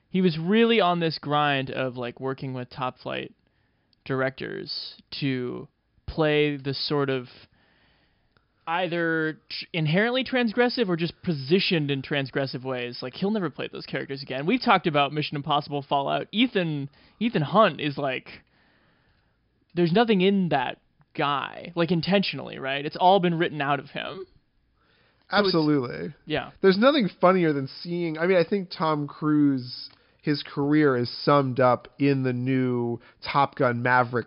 he was really on this grind of like working with top flight directors to play the sort of either t- inherently transgressive or just positioned in transgressive ways like he'll never play those characters again. We've talked about Mission Impossible Fallout. Ethan Ethan Hunt is like there's nothing in that guy like intentionally, right? It's all been written out of him. So Absolutely. Yeah. There's nothing funnier than seeing I mean I think Tom Cruise his career is summed up in the new Top Gun